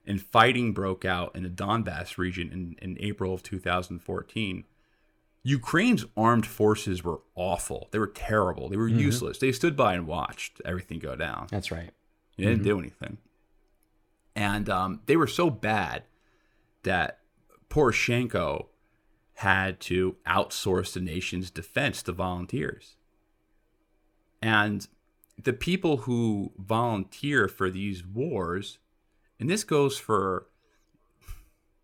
and fighting broke out in the Donbass region in, in April of 2014. Ukraine's armed forces were awful. They were terrible. They were mm-hmm. useless. They stood by and watched everything go down. That's right. They didn't mm-hmm. do anything. And um, they were so bad that Poroshenko had to outsource the nation's defense to volunteers. And the people who volunteer for these wars, and this goes for.